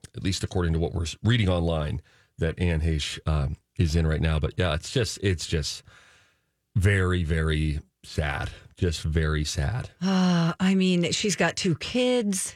at least according to what we're reading online that anne hesh um, is in right now but yeah it's just it's just very very Sad, just very sad. Uh, I mean, she's got two kids.